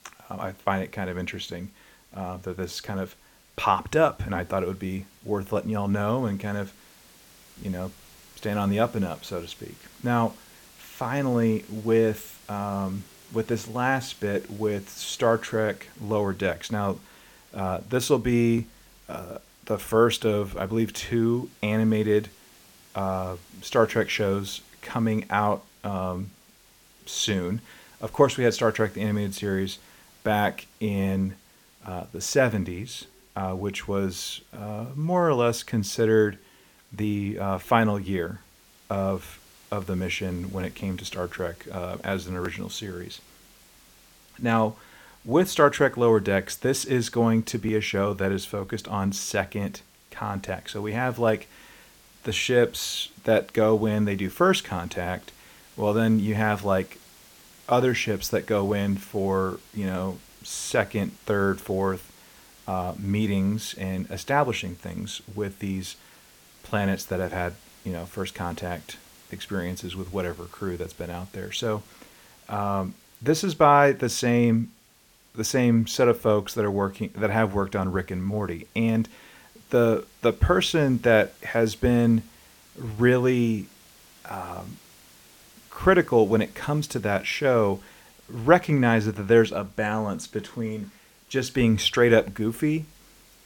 Uh, I find it kind of interesting uh, that this kind of popped up. And I thought it would be worth letting y'all know and kind of, you know, stand on the up and up, so to speak. Now... Finally, with um, with this last bit with Star Trek Lower Decks. Now, uh, this will be uh, the first of, I believe, two animated uh, Star Trek shows coming out um, soon. Of course, we had Star Trek the Animated Series back in uh, the '70s, uh, which was uh, more or less considered the uh, final year of. Of the mission when it came to Star Trek uh, as an original series. Now, with Star Trek Lower Decks, this is going to be a show that is focused on second contact. So we have like the ships that go in, they do first contact. Well, then you have like other ships that go in for, you know, second, third, fourth uh, meetings and establishing things with these planets that have had, you know, first contact experiences with whatever crew that's been out there. So um, this is by the same the same set of folks that are working that have worked on Rick and Morty. And the the person that has been really um, critical when it comes to that show recognizes that there's a balance between just being straight up goofy